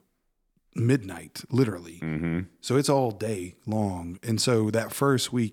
midnight, literally. Mm-hmm. So it's all day long. And so that first